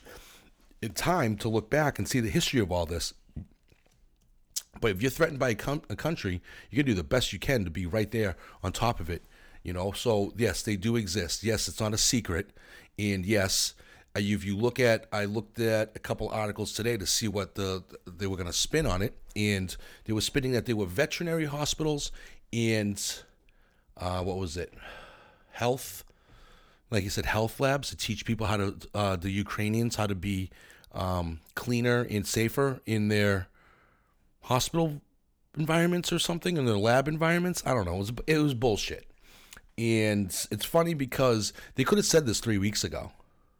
and time to look back and see the history of all this but if you're threatened by a, com- a country you can do the best you can to be right there on top of it you know so yes they do exist yes it's not a secret and yes if you look at i looked at a couple articles today to see what the, the they were going to spin on it and they were spinning that they were veterinary hospitals and uh, what was it? Health. Like you said, health labs to teach people how to, uh, the Ukrainians, how to be um, cleaner and safer in their hospital environments or something, in their lab environments. I don't know. It was, it was bullshit. And it's funny because they could have said this three weeks ago.